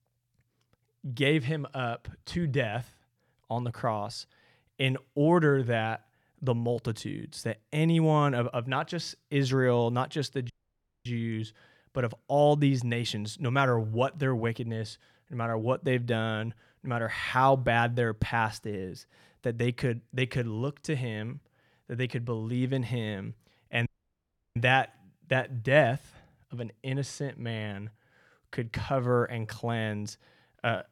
gave him up to death on the cross in order that the multitudes that anyone of, of not just israel not just the jews but of all these nations no matter what their wickedness no matter what they've done no matter how bad their past is that they could they could look to him that they could believe in him and that that death of an innocent man could cover and cleanse